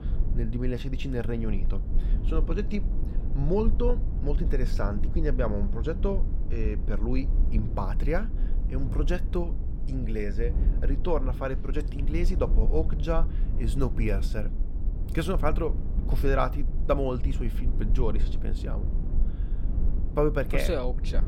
nel 2016 nel Regno Unito. Sono progetti molto, molto interessanti. Quindi abbiamo un progetto eh, per lui in patria è un progetto inglese ritorna a fare progetti inglesi dopo Okja e Snowpiercer che sono fra l'altro confederati da molti i suoi film peggiori se ci pensiamo proprio perché forse è Okja